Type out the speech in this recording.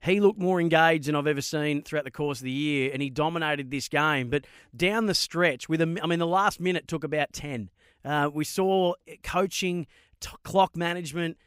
He looked more engaged than I've ever seen throughout the course of the year, and he dominated this game. But down the stretch, with a, I mean, the last minute took about ten. Uh, we saw coaching, t- clock management.